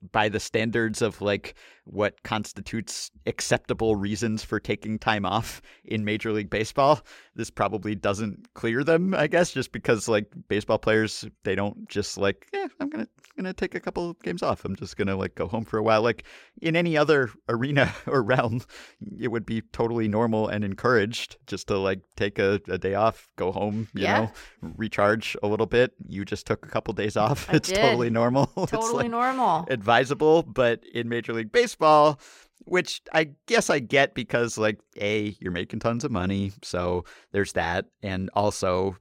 by the standards of like what constitutes acceptable reasons for taking time off in major league baseball. This probably doesn't clear them, I guess, just because like baseball players, they don't just like, yeah, I'm gonna gonna take a couple games off. I'm just gonna like go home for a while. Like in any other arena or realm, it would be totally normal and encouraged just to like take a, a day off, go home, you yeah. know, recharge a little bit. You just took a couple days off. I it's did. totally normal. Totally it's, like, normal. Advice Sizeable, but in Major League Baseball which i guess i get because like hey you're making tons of money so there's that and also